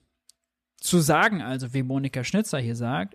Zu sagen also, wie Monika Schnitzer hier sagt,